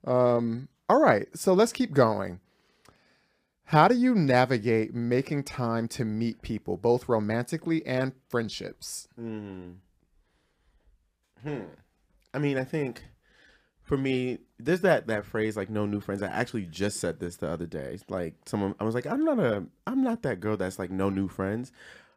Um all right. So let's keep going. How do you navigate making time to meet people, both romantically and friendships? Mm-hmm. Hmm. I mean I think for me there's that that phrase like no new friends i actually just said this the other day like someone i was like i'm not a i'm not that girl that's like no new friends